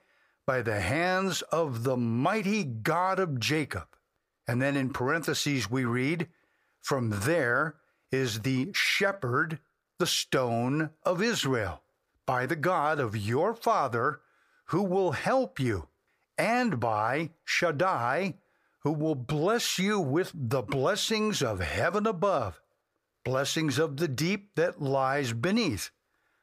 by the hands of the mighty God of Jacob. And then, in parentheses, we read from there. Is the shepherd, the stone of Israel, by the God of your father, who will help you, and by Shaddai, who will bless you with the blessings of heaven above, blessings of the deep that lies beneath,